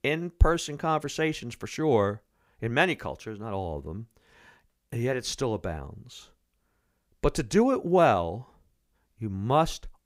in person conversations for sure in many cultures, not all of them, and yet it still abounds. But to do it well, you must